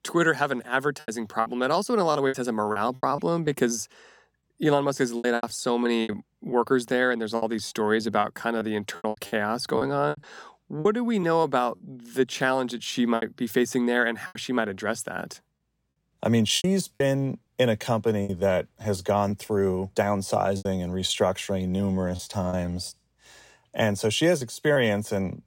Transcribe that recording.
Twitter have an advertising problem, it also in a lot of ways has a morale problem, because Elon Musk has laid off so many workers there, and there's all these stories about kind of the internal chaos going on. What do we know about the challenge that she might be facing there and how she might address that? I mean, she's been in a company that has gone through downsizing and restructuring numerous times, and so she has experience in,